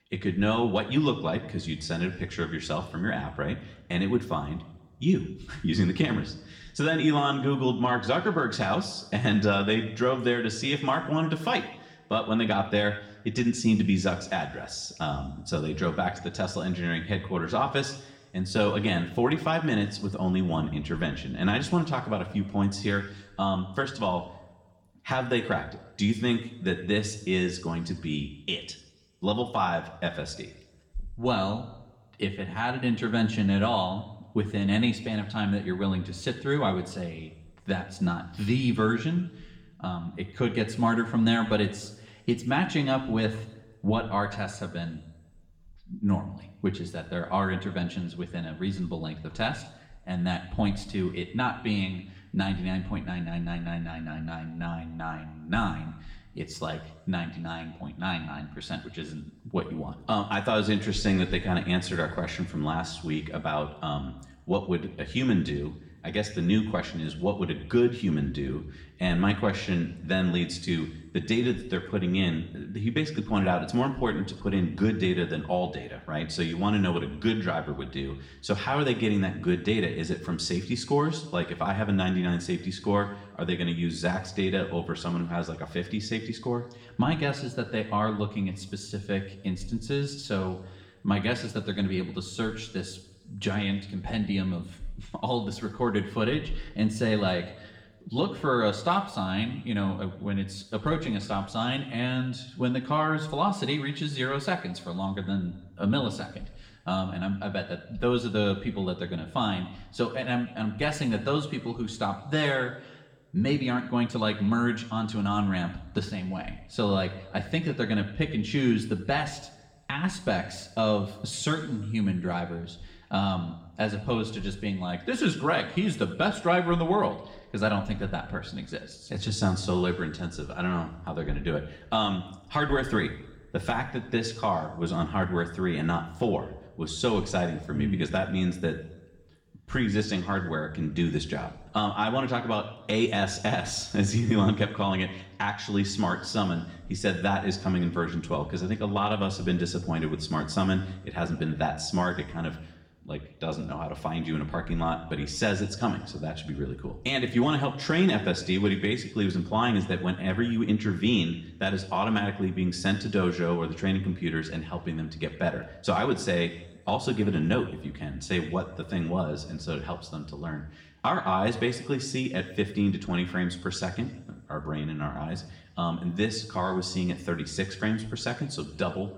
it could know what you look like because you'd send it a picture of yourself from your app, right? And it would find. You using the cameras. So then Elon Googled Mark Zuckerberg's house and uh, they drove there to see if Mark wanted to fight. But when they got there, it didn't seem to be Zuck's address. Um, so they drove back to the Tesla engineering headquarters office. And so again, 45 minutes with only one intervention. And I just want to talk about a few points here. Um, first of all, have they cracked it? Do you think that this is going to be it? Level five FSD. Well, if it had an intervention at all, Within any span of time that you're willing to sit through, I would say that's not the version. Um, it could get smarter from there, but it's it's matching up with what our tests have been normally, which is that there are interventions within a reasonable length of test, and that points to it not being ninety nine point nine nine nine nine nine nine nine nine nine nine it's like 99.99% which isn't what you want um, i thought it was interesting that they kind of answered our question from last week about um, what would a human do i guess the new question is what would a good human do and my question then leads to the data that they're putting in he basically pointed out it's more important to put in good data than all data right so you want to know what a good driver would do so how are they getting that good data is it from safety scores like if i have a 99 safety score are they going to use zach's data over someone who has like a 50 safety score? my guess is that they are looking at specific instances so my guess is that they're going to be able to search this giant compendium of all of this recorded footage and say like look for a stop sign you know when it's approaching a stop sign and when the car's velocity reaches zero seconds for longer than a millisecond um, and I'm, i bet that those are the people that they're going to find so and I'm, I'm guessing that those people who stop there Maybe aren't going to like merge onto an on ramp the same way. So, like, I think that they're going to pick and choose the best aspects of certain human drivers, um, as opposed to just being like, This is Greg, he's the best driver in the world. Because I don't think that that person exists. It just sounds so labor intensive. I don't know how they're going to do it. Um, hardware three the fact that this car was on hardware three and not four was so exciting for me mm. because that means that. Pre existing hardware can do this job. Um, I want to talk about ASS, as Elon kept calling it, actually Smart Summon. He said that is coming in version 12 because I think a lot of us have been disappointed with Smart Summon. It hasn't been that smart. It kind of like, doesn't know how to find you in a parking lot, but he says it's coming. So that should be really cool. And if you want to help train FSD, what he basically was implying is that whenever you intervene, that is automatically being sent to dojo or the training computers and helping them to get better. So I would say also give it a note if you can, say what the thing was. And so it helps them to learn. Our eyes basically see at 15 to 20 frames per second, our brain and our eyes. Um, and this car was seeing at 36 frames per second, so double